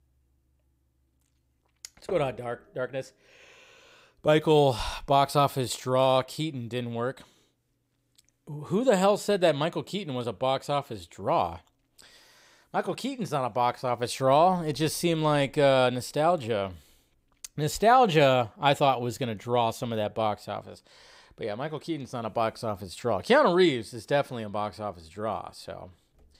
go to dark darkness. Michael box office draw. Keaton didn't work. Who the hell said that Michael Keaton was a box office draw? Michael Keaton's not a box office draw. It just seemed like uh, nostalgia. Nostalgia, I thought, was going to draw some of that box office. But yeah, Michael Keaton's not a box office draw. Keanu Reeves is definitely a box office draw. So